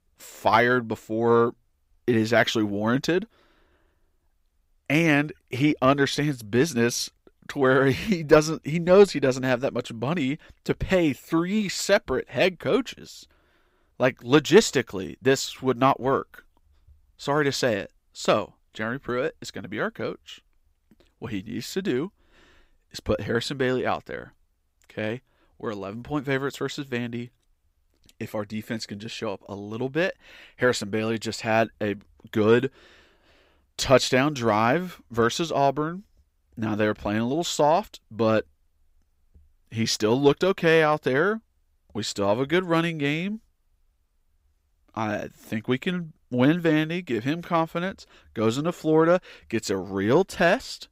fired before it is actually warranted. And he understands business to where he doesn't he knows he doesn't have that much money to pay three separate head coaches. Like logistically, this would not work. Sorry to say it. So Jeremy Pruitt is going to be our coach. What he needs to do is put Harrison Bailey out there. Okay. We're 11 point favorites versus Vandy. If our defense can just show up a little bit, Harrison Bailey just had a good touchdown drive versus Auburn. Now they're playing a little soft, but he still looked okay out there. We still have a good running game. I think we can win vandy, give him confidence, goes into florida, gets a real test,